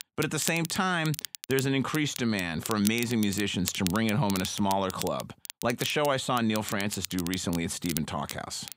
But at the same time, there's an increased demand for amazing musicians to bring it home in a smaller club, like the show I saw Neil Francis do recently at Stephen Talkhouse.